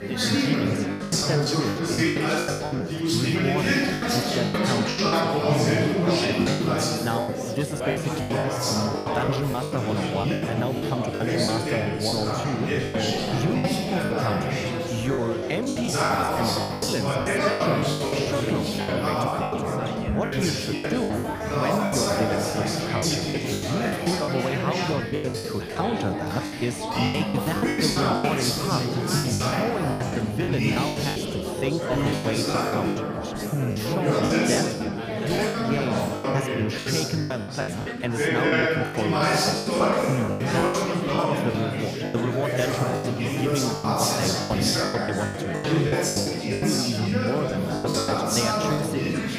and genius, let them do it, engage them on it, reward it instead of countering it. Mm-hmm. Even though I think right now, this is basically um, Dungeon Master 101. And now we come to Dungeon Master 102, where you're not supposed to counter it. Your NPCs and villains, especially, should look for a way to counter it. What you should do when your villains look to counter it, when you think of a way how your villains could counter that, is make that the rewarding part. Mm-hmm. Showing that the villain now has to think of a way to counter it. Mm-hmm. Showing that. Your game has been shaken by the player and is now looking for a response. Mm-hmm. That is part of the reward. The reward then should also be giving them what they want, what they wanted to achieve, and doing even more than that. Right? They are tricksy.